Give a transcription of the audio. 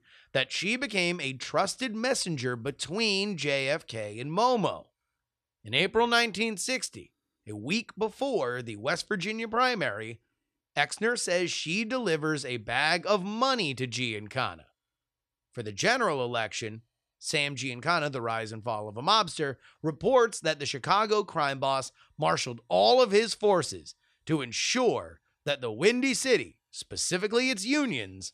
that she became a trusted messenger between JFK and Momo. In April 1960, a week before the West Virginia primary, Exner says she delivers a bag of money to Giancana. For the general election, Sam Giancana, the rise and fall of a mobster, reports that the Chicago crime boss marshaled all of his forces to ensure that the windy city specifically its unions